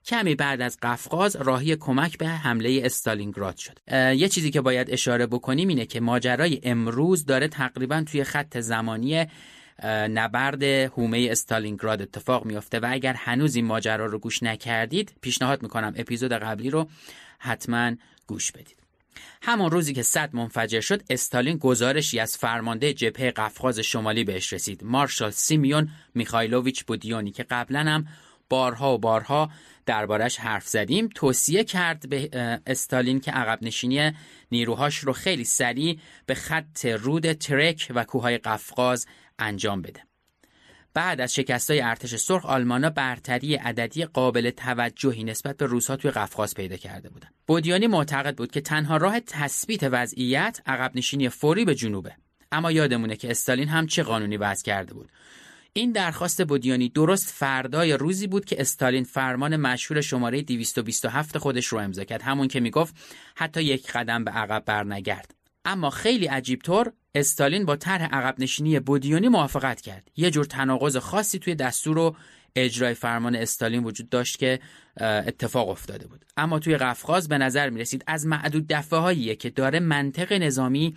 کمی بعد از قفقاز راهی کمک به حمله استالینگراد شد. یه چیزی که باید اشاره بکنیم اینه که ماجرای امروز داره تقریبا توی خط زمانی نبرد هومه استالینگراد اتفاق میافته و اگر هنوز این ماجرا رو گوش نکردید پیشنهاد می‌کنم اپیزود قبلی رو حتما گوش بدید. همان روزی که صد منفجر شد استالین گزارشی از فرمانده جبهه قفقاز شمالی بهش رسید مارشال سیمیون میخایلوویچ بودیونی که قبلا هم بارها و بارها دربارش حرف زدیم توصیه کرد به استالین که عقب نشینی نیروهاش رو خیلی سریع به خط رود ترک و کوههای قفقاز انجام بده بعد از شکستای ارتش سرخ آلمانا برتری عددی قابل توجهی نسبت به روس‌ها توی قفقاز پیدا کرده بودند. بودیانی معتقد بود که تنها راه تثبیت وضعیت عقب نشینی فوری به جنوبه. اما یادمونه که استالین هم چه قانونی وضع کرده بود. این درخواست بودیانی درست فردای روزی بود که استالین فرمان مشهور شماره 227 خودش رو امضا کرد همون که میگفت حتی یک قدم به عقب برنگرد. اما خیلی عجیب استالین با طرح عقب نشینی بودیونی موافقت کرد یه جور تناقض خاصی توی دستور و اجرای فرمان استالین وجود داشت که اتفاق افتاده بود اما توی قفقاز به نظر میرسید از معدود دفعه که داره منطق نظامی